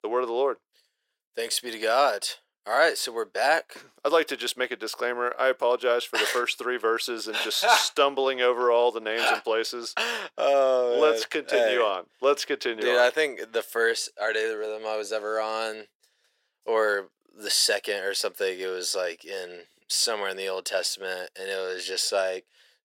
The Word of the Lord. thanks be to God. All right, so we're back. I'd like to just make a disclaimer. I apologize for the first three verses and just stumbling over all the names and places. oh, let's man. continue hey, on. Let's continue. Dude, on. I think the first our day of the rhythm I was ever on, or the second or something. it was like in somewhere in the Old Testament, and it was just like,